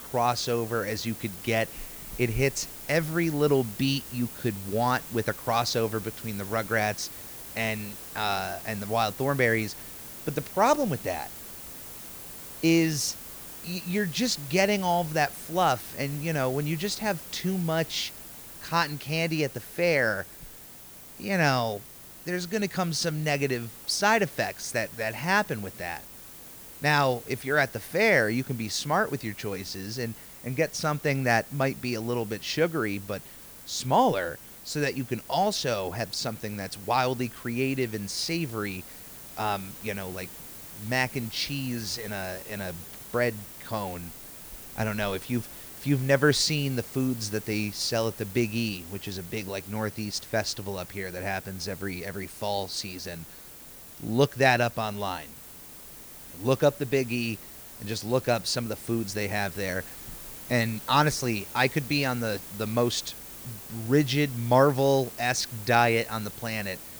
crossover as you could get. It hits every little beat you could want with a crossover between the Rugrats and uh, and the wild thornberries. But the problem with that is you're just getting all of that fluff. And you know, when you just have too much cotton candy at the fair, you know, there's gonna come some negative side effects that, that happen with that. Now, if you're at the fair, you can be smart with your choices and and get something that might be a little bit sugary, but smaller. So that you can also have something that's wildly creative and savory, um, you know, like mac and cheese in a in a bread cone. I don't know if you've if you've never seen the foods that they sell at the Big E, which is a big like northeast festival up here that happens every every fall season. Look that up online. Look up the Big E and just look up some of the foods they have there. And honestly, I could be on the the most rigid marvel-esque diet on the planet